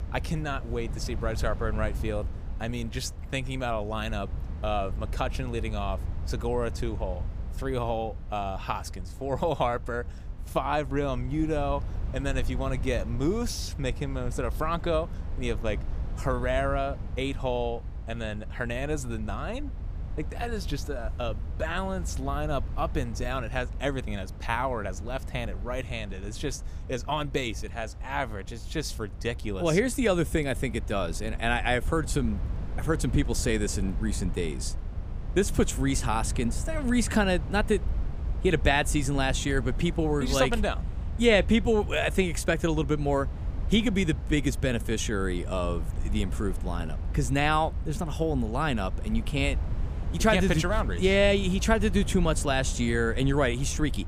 I cannot wait to see Bryce Harper in right field. I mean, just thinking about a lineup of McCutcheon leading off, Segura two hole, three hole, uh, Hoskins four hole Harper five real muto and then if you want to get moose make him instead of Franco then you have like Herrera eight hole and then Hernandez of the nine like that is just a, a balanced lineup up and down it has everything it has power it has left-handed right-handed it's just it's on base it has average it's just ridiculous well here's the other thing I think it does and and I have heard some I've heard some people say this in recent days this puts Reese Hoskins is that Reese kind of not that he had a bad season last year, but people were he's like, up and down. "Yeah, people." I think expected a little bit more. He could be the biggest beneficiary of the improved lineup because now there's not a hole in the lineup, and you can't. He you tried can't to pitch do, around. Reece. Yeah, he tried to do too much last year, and you're right. He's streaky.